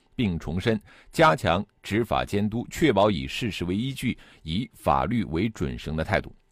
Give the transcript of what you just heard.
，并重申加强执法监督，确保以事实为依据、以法律为准绳的态度。